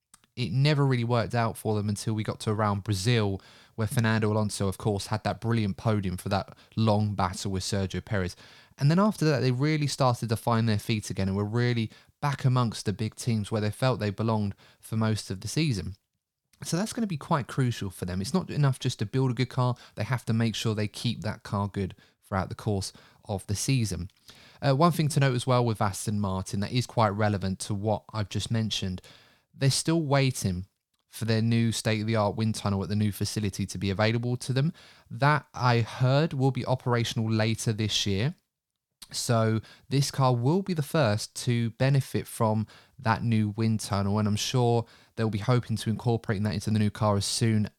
It never really worked out for them until we got to around Brazil, where Fernando Alonso, of course, had that brilliant podium for that long battle with Sergio Perez. And then after that, they really started to find their feet again and were really back amongst the big teams where they felt they belonged for most of the season. So that's going to be quite crucial for them. It's not enough just to build a good car, they have to make sure they keep that car good throughout the course of the season. Uh, one thing to note as well with Aston Martin that is quite relevant to what I've just mentioned. They're still waiting for their new state of the art wind tunnel at the new facility to be available to them. That I heard will be operational later this year. So, this car will be the first to benefit from that new wind tunnel. And I'm sure they'll be hoping to incorporate that into the new car as soon